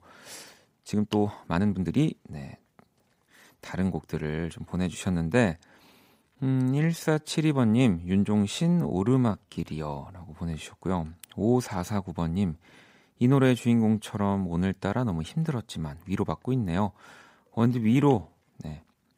지금 또 많은 분들이, 네, 다른 곡들을 좀 보내주셨는데, 음, 1472번님, 윤종신 오르막길이요. 라고 보내주셨고요. 5449번님, 이 노래 주인공처럼 오늘따라 너무 힘들었지만 위로받고 있네요. 언제 위로? 네.